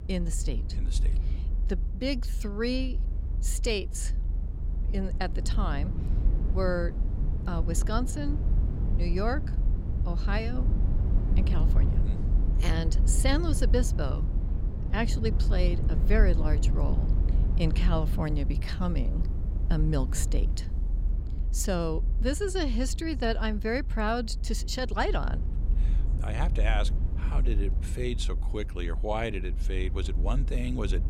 in the state. In the state, the big three. States in at the time were uh, Wisconsin, New York, Ohio, and California. Mm. And San Luis Obispo actually played a very large role in California becoming a milk state. So, this is a history that I'm very proud to shed light on. I have to ask, how did it fade so quickly, or why did it fade? Was it one thing? Was it